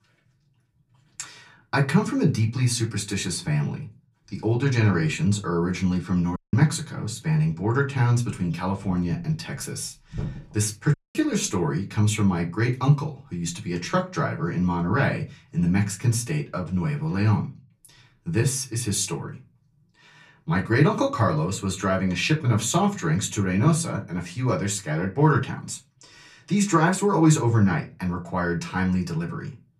i come from a deeply superstitious family. the older generations are originally from northern mexico, spanning border towns between california and texas. this particular story comes from my great uncle, who used to be a truck driver in monterey, in the mexican state of nuevo león. this is his story. My great uncle Carlos was driving a shipment of soft drinks to Reynosa and a few other scattered border towns. These drives were always overnight and required timely delivery.